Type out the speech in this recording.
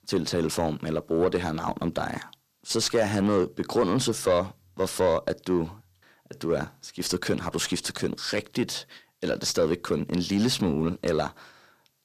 taleform, eller bruger det her navn om dig, så skal jeg have noget begrundelse for, hvorfor at du, at du er skiftet køn. Har du skiftet køn rigtigt? Eller det er det stadigvæk kun en lille smule? Eller